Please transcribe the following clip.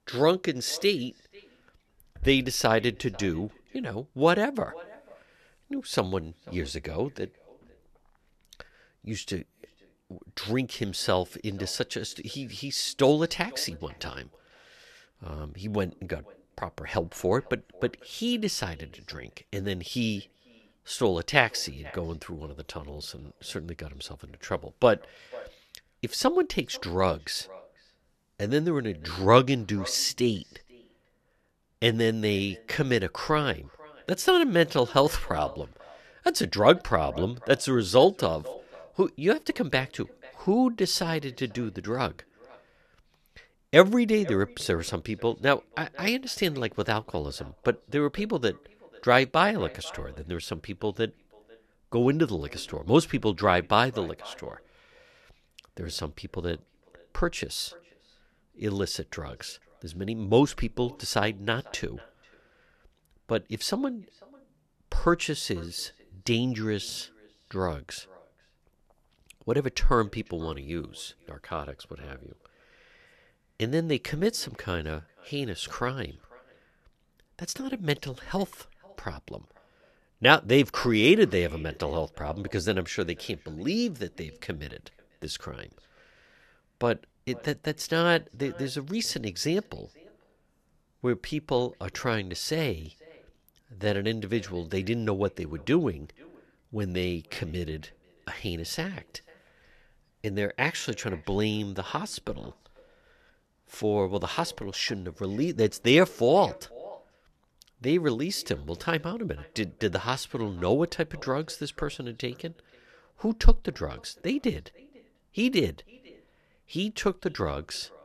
drunken state, they decided to do. You know, whatever. I Knew someone years ago that used to drink himself into such a. He he stole a taxi one time. Um, he went and got proper help for it, but but he decided to drink, and then he stole a taxi and going through one of the tunnels, and certainly got himself into trouble. But if someone takes drugs, and then they're in a drug induced state. And then they commit a crime. That's not a mental health problem. That's a drug problem. That's a result of who you have to come back to who decided to do the drug. Every day there are, there are some people now I, I understand like with alcoholism, but there were people that drive by a liquor store. Then there are some people that go into the liquor store. Most people drive by the liquor store. There are some people that purchase illicit drugs. There's many, most people decide not to. But if someone purchases dangerous drugs, whatever term people want to use, narcotics, what have you, and then they commit some kind of heinous crime, that's not a mental health problem. Now, they've created they have a mental health problem because then I'm sure they can't believe that they've committed this crime. But. It, that, that's not, there's a recent example where people are trying to say that an individual, they didn't know what they were doing when they committed a heinous act. And they're actually trying to blame the hospital for, well, the hospital shouldn't have released, that's their fault. They released him. Well, time out a minute. Did, did the hospital know what type of drugs this person had taken? Who took the drugs? They did. He did. He took the drugs